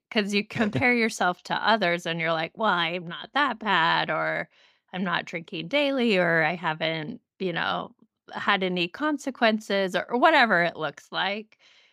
because you compare yourself to others and you're like, well, I'm not that bad, or I'm not drinking daily, or I haven't you know had any consequences, or, or whatever it looks like.